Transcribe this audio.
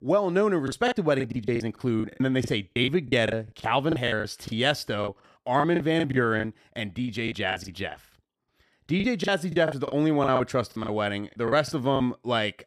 well known and respected wedding DJs include, and then they say, David Guetta, Calvin Harris, Tiesto, Armin Van Buren, and DJ Jazzy Jeff. DJ Jazzy Jeff is the only one I would trust in my wedding. The rest of them, like,